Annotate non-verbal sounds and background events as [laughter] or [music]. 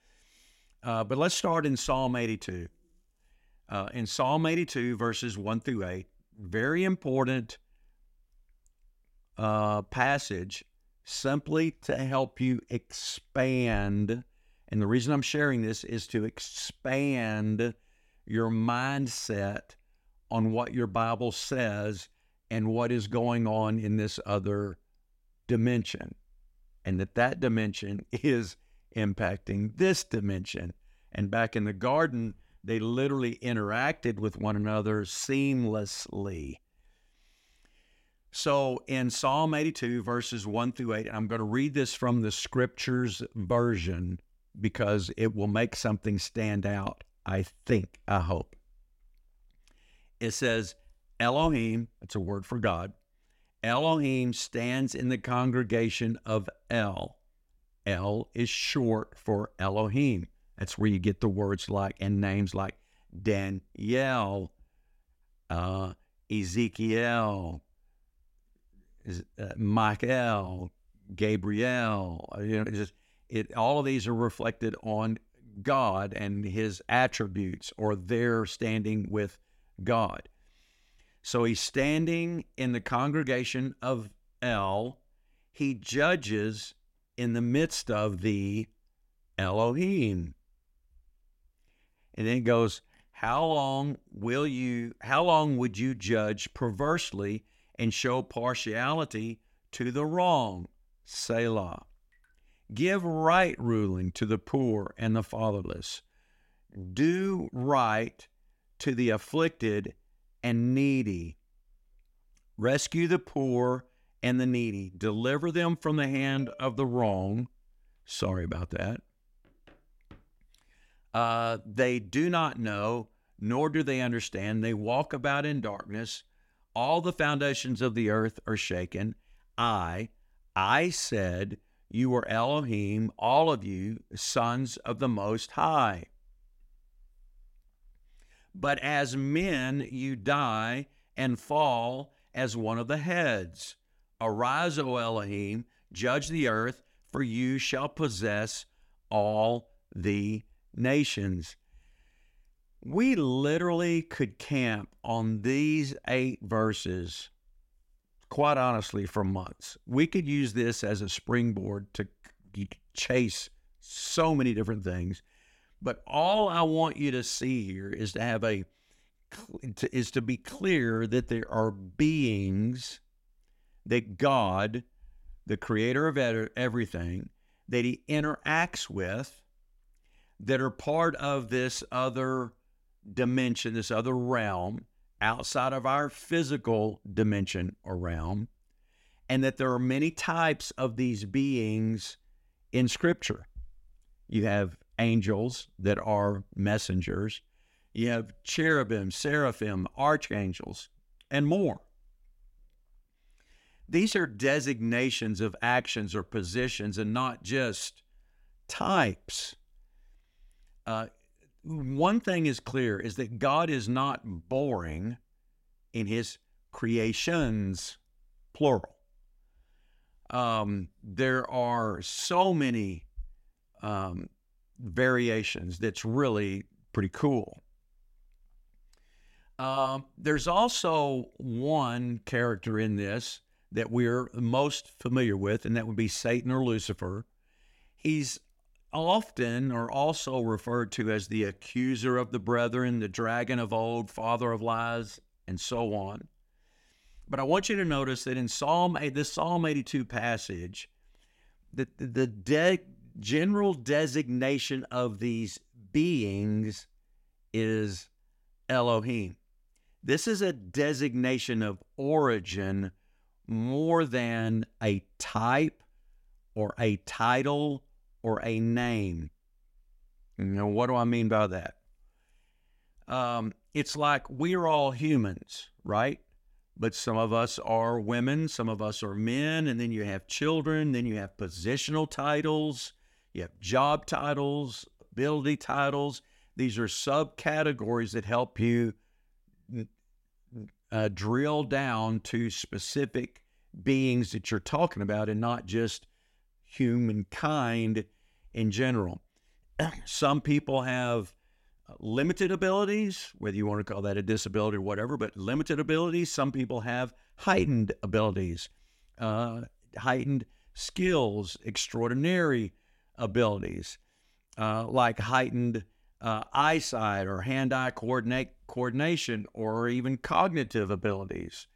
Uh, but let's start in Psalm 82. Uh, in Psalm 82, verses 1 through 8, very important uh passage simply to help you expand and the reason i'm sharing this is to expand your mindset on what your bible says and what is going on in this other dimension and that that dimension is impacting this dimension and back in the garden they literally interacted with one another seamlessly. So in Psalm eighty-two verses one through eight, and I'm going to read this from the scriptures version because it will make something stand out. I think, I hope. It says Elohim. That's a word for God. Elohim stands in the congregation of El. El is short for Elohim. That's where you get the words like and names like Daniel, uh, Ezekiel. Michael, Gabriel, you know just it, all of these are reflected on God and his attributes or their standing with God. So he's standing in the congregation of El. He judges in the midst of the Elohim. And then he goes, how long will you, how long would you judge perversely, and show partiality to the wrong, Selah. Give right ruling to the poor and the fatherless. Do right to the afflicted and needy. Rescue the poor and the needy. Deliver them from the hand of the wrong. Sorry about that. Uh, they do not know, nor do they understand. They walk about in darkness all the foundations of the earth are shaken i i said you are elohim all of you sons of the most high but as men you die and fall as one of the heads arise o elohim judge the earth for you shall possess all the nations we literally could camp on these eight verses quite honestly for months. We could use this as a springboard to chase so many different things. but all I want you to see here is to have a is to be clear that there are beings that God, the creator of everything that he interacts with that are part of this other, dimension this other realm outside of our physical dimension or realm and that there are many types of these beings in scripture you have angels that are messengers you have cherubim seraphim archangels and more these are designations of actions or positions and not just types uh one thing is clear is that God is not boring in his creations, plural. Um, there are so many um, variations that's really pretty cool. Uh, there's also one character in this that we're most familiar with, and that would be Satan or Lucifer. He's Often are also referred to as the accuser of the brethren, the dragon of old, father of lies, and so on. But I want you to notice that in Psalm this Psalm eighty two passage, that the, the, the de- general designation of these beings is Elohim. This is a designation of origin, more than a type or a title. Or a name. You now, what do I mean by that? Um, it's like we're all humans, right? But some of us are women, some of us are men, and then you have children, then you have positional titles, you have job titles, ability titles. These are subcategories that help you uh, drill down to specific beings that you're talking about and not just. Humankind, in general, [clears throat] some people have limited abilities, whether you want to call that a disability or whatever. But limited abilities, some people have heightened abilities, uh, heightened skills, extraordinary abilities, uh, like heightened uh, eyesight or hand-eye coordinate coordination, or even cognitive abilities.